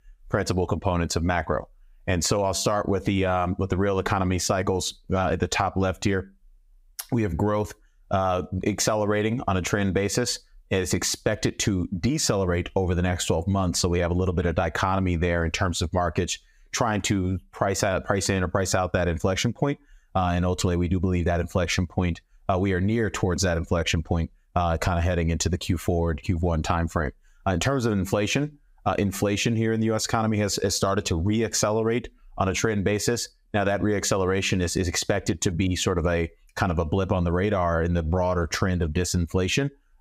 principal components of macro. And so I'll start with the um, with the real economy cycles uh, at the top left here. We have growth uh accelerating on a trend basis, and it it's expected to decelerate over the next 12 months. So we have a little bit of dichotomy there in terms of markets trying to price out, price in, or price out that inflection point. Uh, and ultimately, we do believe that inflection point. Uh, we are near towards that inflection point, uh, kind of heading into the Q4, Q1 timeframe. Uh, in terms of inflation, uh, inflation here in the U.S. economy has, has started to reaccelerate on a trend basis. Now that reacceleration is, is expected to be sort of a kind of a blip on the radar in the broader trend of disinflation